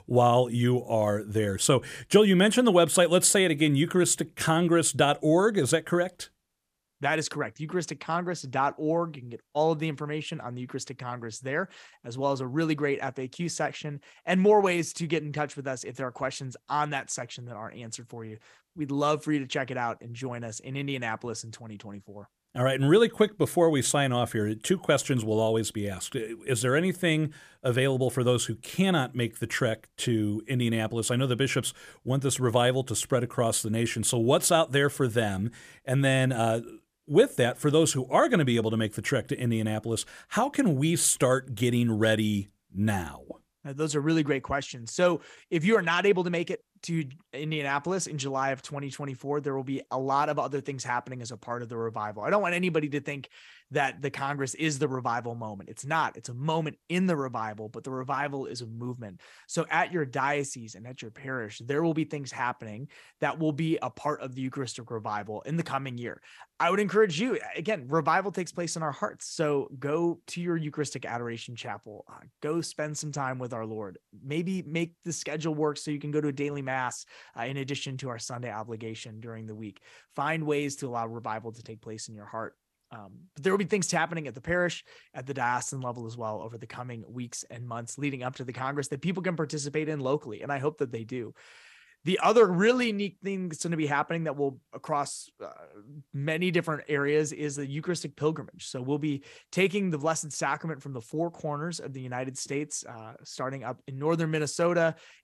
while you are there. So, Jill, you mentioned the website. Let's say it again EucharisticCongress.org. Is that correct? That is correct. EucharisticCongress.org. You can get all of the information on the Eucharistic Congress there, as well as a really great FAQ section and more ways to get in touch with us if there are questions on that section that aren't answered for you. We'd love for you to check it out and join us in Indianapolis in 2024. All right. And really quick before we sign off here, two questions will always be asked Is there anything available for those who cannot make the trek to Indianapolis? I know the bishops want this revival to spread across the nation. So what's out there for them? And then, uh, with that, for those who are going to be able to make the trek to Indianapolis, how can we start getting ready now? now those are really great questions. So if you are not able to make it, to Indianapolis in July of 2024, there will be a lot of other things happening as a part of the revival. I don't want anybody to think that the Congress is the revival moment. It's not. It's a moment in the revival, but the revival is a movement. So at your diocese and at your parish, there will be things happening that will be a part of the Eucharistic revival in the coming year. I would encourage you again, revival takes place in our hearts. So go to your Eucharistic Adoration Chapel, uh, go spend some time with our Lord, maybe make the schedule work so you can go to a daily mass uh, in addition to our sunday obligation during the week find ways to allow revival to take place in your heart um, but there will be things happening at the parish at the diocesan level as well over the coming weeks and months leading up to the congress that people can participate in locally and i hope that they do the other really neat thing that's going to be happening that will cross uh, many different areas is the Eucharistic pilgrimage. So, we'll be taking the Blessed Sacrament from the four corners of the United States, uh, starting up in northern Minnesota,